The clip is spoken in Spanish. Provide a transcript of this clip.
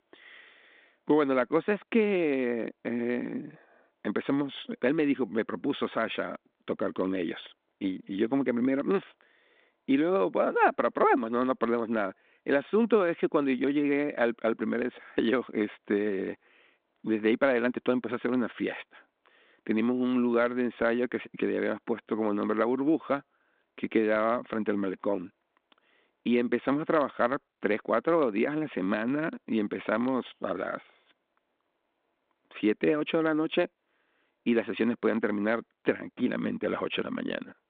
Bueno, la cosa es que eh, empezamos. Él me dijo, me propuso Sasha tocar con ellos. Y, y yo, como que primero, y luego, bueno, nada, pero probemos, ¿no? no perdemos nada. El asunto es que cuando yo llegué al, al primer ensayo, este, desde ahí para adelante todo empezó a ser una fiesta. Teníamos un lugar de ensayo que, que le habíamos puesto como nombre La Burbuja, que quedaba frente al Malecón. Y empezamos a trabajar tres, cuatro días a la semana y empezamos a las. Siete, ocho de la noche y las sesiones podían terminar tranquilamente a las ocho de la mañana.